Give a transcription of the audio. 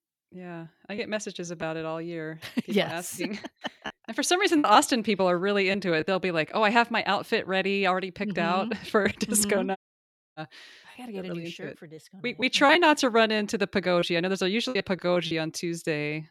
Yeah. I get messages about it all year. People yes. Asking, and for some reason the austin people are really into it they'll be like oh i have my outfit ready already picked mm-hmm. out for disco mm-hmm. yeah i got to get a really new shirt good. for disco we night. we try not to run into the pagogi i know there's usually a pagogi on tuesday